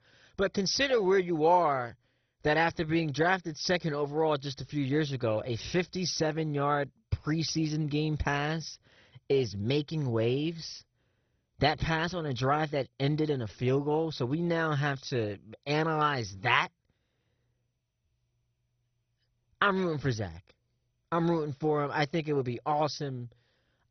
but consider where you are that after being drafted second overall just a few years ago a 57-yard preseason game pass is making waves that pass on a drive that ended in a field goal so we now have to analyze that I'm rooting for Zach I'm rooting for him I think it would be awesome